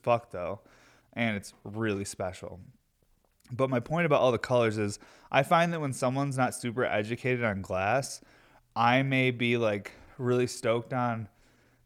fuck, though, and it's really special." But my point about all the colors is, I find that when someone's not super educated on glass, I may be like really stoked on